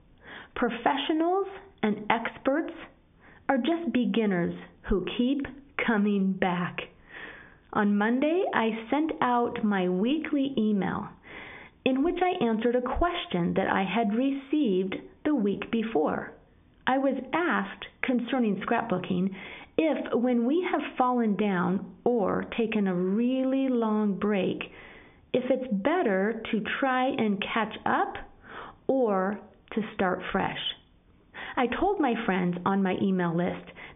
professionals and experts are just beginners who keep coming back. On Monday, I sent out my weekly email in which I answered a question that I had received the week before. I was asked concerning scrapbooking if when we have fallen down or taken a really long break if it's better to try and catch up or to start fresh i told my friends on my email list